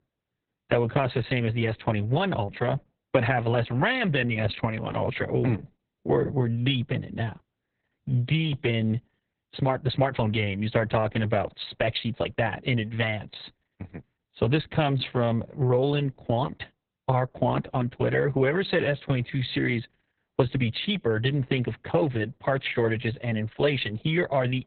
that would cost the same as the S21 Ultra, but have less RAM than the S21 Ultra. Ooh, mm. we're, we're deep in it now. Deep in smart the smartphone game. You start talking about spec sheets like that in advance. Mm-hmm. So this comes from Roland Quant, R Quant on Twitter. Whoever said S22 series was to be cheaper didn't think of COVID, parts shortages, and inflation. Here are the